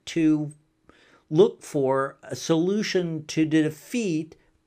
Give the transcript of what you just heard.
to look for a solution to defeat